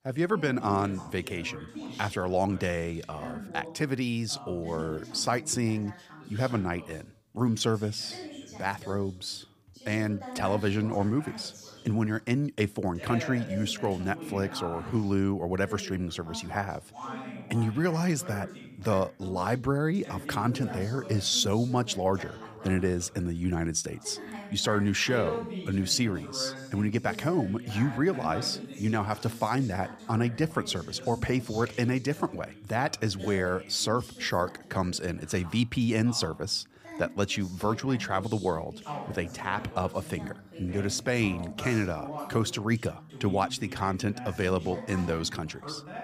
Have you ever been on vacation after a long day of activities or sightseeing? You have a night in room service, bathrobes, and television or movies. And when you're in a foreign country, you scroll Netflix or Hulu or whatever streaming service you have, and you realize that. The library of content there is so much larger than it is in the United States. You start a new show, a new series, and when you get back home, you realize you now have to find that on a different service or pay for it in a different way. That is where Surfshark comes in. It's a VPN service that lets you virtually travel the world with a tap of a finger. You can go to Spain, Canada, Costa Rica to watch the content available in those countries.